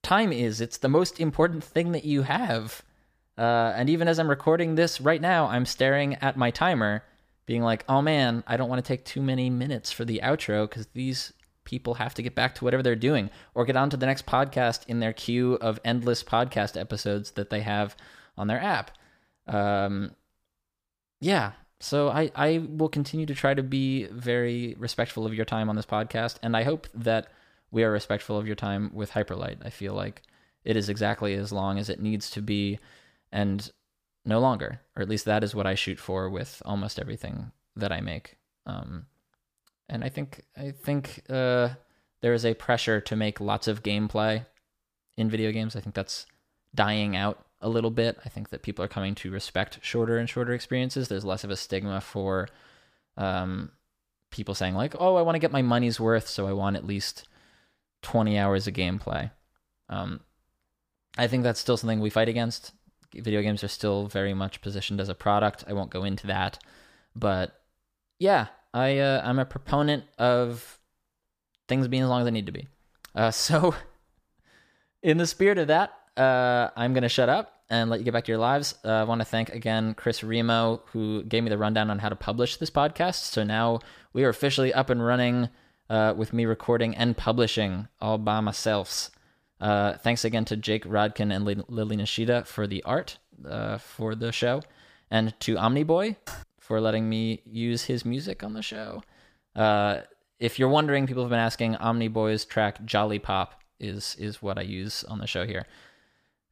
time is. It's the most important thing that you have. Uh and even as I'm recording this right now, I'm staring at my timer being like, "Oh man, I don't want to take too many minutes for the outro cuz these people have to get back to whatever they're doing or get on to the next podcast in their queue of endless podcast episodes that they have on their app. Um yeah. So I, I will continue to try to be very respectful of your time on this podcast, and I hope that we are respectful of your time with Hyperlight. I feel like it is exactly as long as it needs to be, and no longer, or at least that is what I shoot for with almost everything that I make. Um, and I think I think uh, there is a pressure to make lots of gameplay in video games. I think that's dying out. A little bit. I think that people are coming to respect shorter and shorter experiences. There's less of a stigma for um people saying like, "Oh, I want to get my money's worth, so I want at least 20 hours of gameplay." um I think that's still something we fight against. Video games are still very much positioned as a product. I won't go into that, but yeah, I uh, I'm a proponent of things being as long as they need to be. Uh, so, in the spirit of that, uh, I'm gonna shut up. And let you get back to your lives. Uh, I want to thank again Chris Remo, who gave me the rundown on how to publish this podcast. So now we are officially up and running uh, with me recording and publishing all by myself. Uh, thanks again to Jake Rodkin and Lily Nishida for the art uh, for the show, and to Omniboy for letting me use his music on the show. Uh, if you're wondering, people have been asking, Omniboy's track Jolly Pop is, is what I use on the show here.